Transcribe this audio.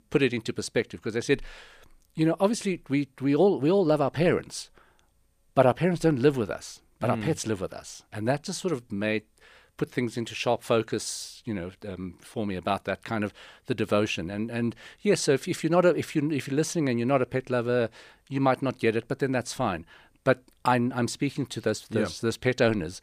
put it into perspective because I said, you know, obviously we, we, all, we all love our parents, but our parents don't live with us. But mm. our pets live with us, and that just sort of made put things into sharp focus, you know, um, for me about that kind of the devotion. And and yes, yeah, so if, if you're not a, if you if you're listening and you're not a pet lover, you might not get it, but then that's fine. But I'm, I'm speaking to those those, yeah. those pet owners